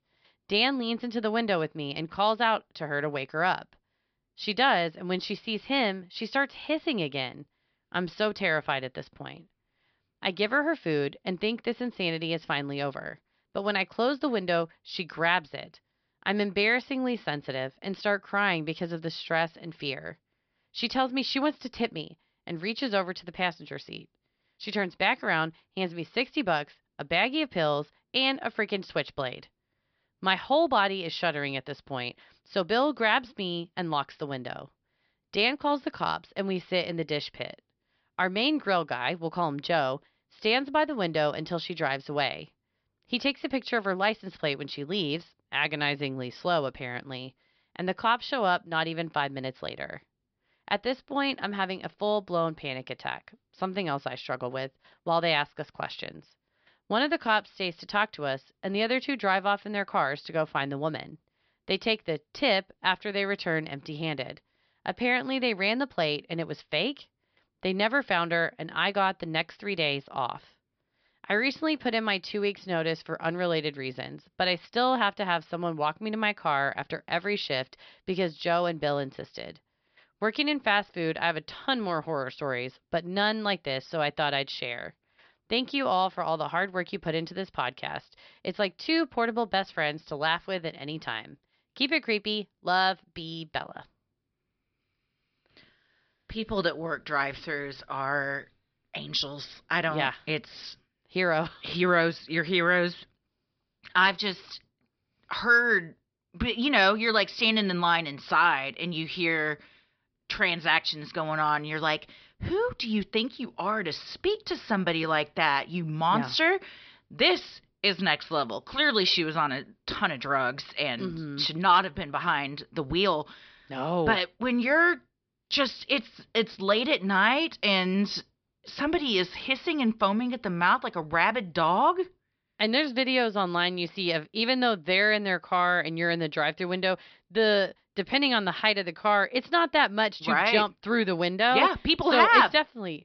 Dan leans into the window with me and calls out to her to wake her up. She does, and when she sees him, she starts hissing again. I'm so terrified at this point. I give her her food and think this insanity is finally over. But when I close the window, she grabs it. I'm embarrassingly sensitive and start crying because of the stress and fear. She tells me she wants to tip me and reaches over to the passenger seat. She turns back around, hands me 60 bucks, a baggie of pills, and a freaking switchblade. My whole body is shuddering at this point, so Bill grabs me and locks the window. Dan calls the cops, and we sit in the dish pit. Our main grill guy, we'll call him Joe, stands by the window until she drives away. He takes a picture of her license plate when she leaves, agonizingly slow, apparently, and the cops show up not even five minutes later. At this point, I'm having a full blown panic attack, something else I struggle with, while they ask us questions. One of the cops stays to talk to us, and the other two drive off in their cars to go find the woman. They take the tip after they return empty handed. Apparently, they ran the plate and it was fake. They never found her, and I got the next three days off. I recently put in my two weeks' notice for unrelated reasons, but I still have to have someone walk me to my car after every shift because Joe and Bill insisted. Working in fast food, I have a ton more horror stories, but none like this, so I thought I'd share. Thank you all for all the hard work you put into this podcast. It's like two portable best friends to laugh with at any time. Keep it creepy. Love, be Bella. People that work drive thrus are angels. I don't. Yeah. It's hero. Heroes. You're heroes. I've just heard, but you know, you're like standing in line inside and you hear transactions going on you're like who do you think you are to speak to somebody like that you monster yeah. this is next level clearly she was on a ton of drugs and mm-hmm. should not have been behind the wheel no but when you're just it's it's late at night and somebody is hissing and foaming at the mouth like a rabid dog. And there's videos online you see of even though they're in their car and you're in the drive-through window, the depending on the height of the car, it's not that much to right. jump through the window. Yeah, people so have it's definitely